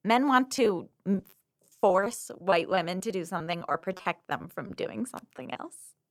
men want to m- force white women to do something or protect them from doing something else.